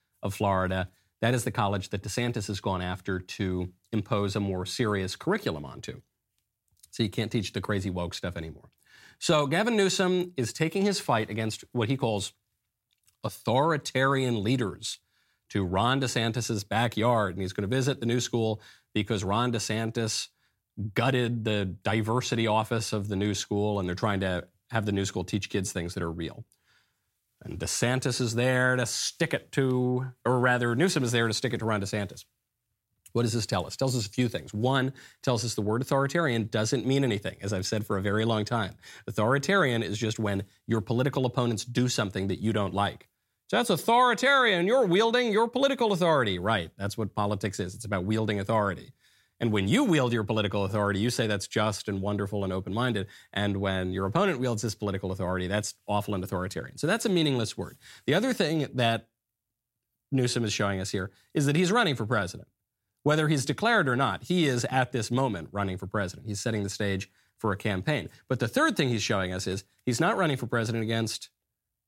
of Florida. That is the college that DeSantis has gone after to impose a more serious curriculum onto. So you can't teach the crazy woke stuff anymore. So, Gavin Newsom is taking his fight against what he calls authoritarian leaders to Ron DeSantis' backyard. And he's going to visit the new school because Ron DeSantis gutted the diversity office of the new school, and they're trying to have the new school teach kids things that are real. And DeSantis is there to stick it to, or rather, Newsom is there to stick it to Ron DeSantis what does this tell us? It tells us a few things. one, it tells us the word authoritarian doesn't mean anything. as i've said for a very long time, authoritarian is just when your political opponents do something that you don't like. so that's authoritarian. you're wielding your political authority. right, that's what politics is. it's about wielding authority. and when you wield your political authority, you say that's just and wonderful and open-minded. and when your opponent wields his political authority, that's awful and authoritarian. so that's a meaningless word. the other thing that newsom is showing us here is that he's running for president. Whether he's declared or not, he is at this moment running for president. He's setting the stage for a campaign. But the third thing he's showing us is he's not running for president against